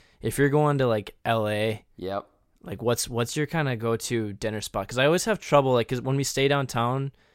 If you're going to like L.A., yep. Like, what's what's your kind of go to dinner spot? Because I always have trouble, like, because when we stay downtown